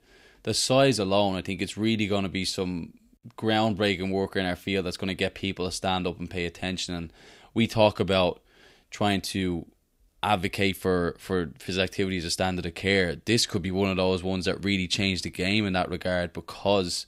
the size alone, I think it's really going to be some groundbreaking worker in our field that's going to get people to stand up and pay attention and we talk about trying to advocate for for his activities as a standard of care This could be one of those ones that really changed the game in that regard because